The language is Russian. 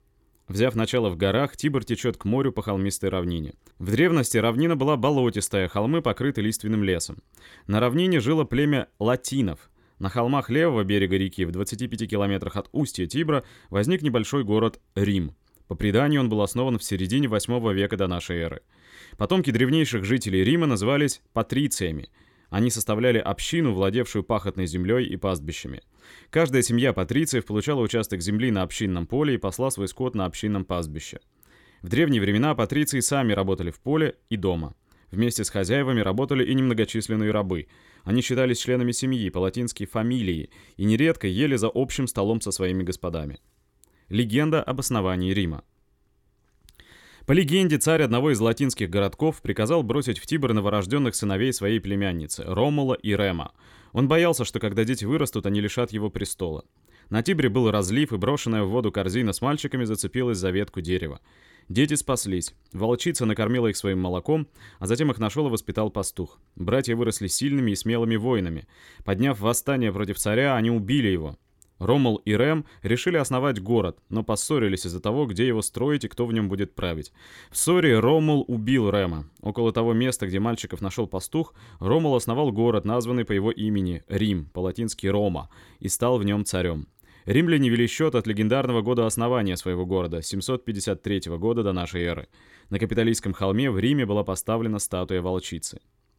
Взяв начало в горах, Тибр течет к морю по холмистой равнине. В древности равнина была болотистая, холмы покрыты лиственным лесом. На равнине жило племя латинов. На холмах левого берега реки, в 25 километрах от устья Тибра, возник небольшой город Рим. По преданию, он был основан в середине 8 века до нашей эры. Потомки древнейших жителей Рима назывались патрициями. Они составляли общину, владевшую пахотной землей и пастбищами. Каждая семья патрициев получала участок земли на общинном поле и посла свой скот на общинном пастбище. В древние времена патриции сами работали в поле и дома. Вместе с хозяевами работали и немногочисленные рабы. Они считались членами семьи, по фамилии, и нередко ели за общим столом со своими господами. Легенда об основании Рима. По легенде, царь одного из латинских городков приказал бросить в Тибр новорожденных сыновей своей племянницы, Ромула и Рема. Он боялся, что когда дети вырастут, они лишат его престола. На Тибре был разлив, и брошенная в воду корзина с мальчиками зацепилась за ветку дерева. Дети спаслись. Волчица накормила их своим молоком, а затем их нашел и воспитал пастух. Братья выросли сильными и смелыми воинами. Подняв восстание против царя, они убили его, Ромул и Рем решили основать город, но поссорились из-за того, где его строить и кто в нем будет править. В ссоре Ромул убил Рэма. Около того места, где мальчиков нашел пастух, Ромул основал город, названный по его имени Рим, по-латински Рома, и стал в нем царем. Римляне вели счет от легендарного года основания своего города, 753 года до нашей эры). На Капитолийском холме в Риме была поставлена статуя волчицы.